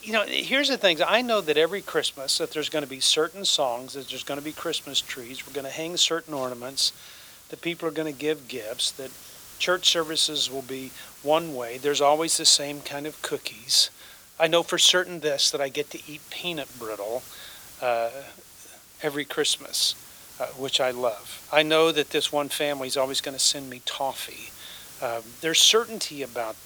you know here's the things. I know that every Christmas that there's going to be certain songs that there's going to be Christmas trees, We're going to hang certain ornaments, that people are going to give gifts, that church services will be one way. There's always the same kind of cookies i know for certain this that i get to eat peanut brittle uh, every christmas uh, which i love i know that this one family is always going to send me toffee um, there's certainty about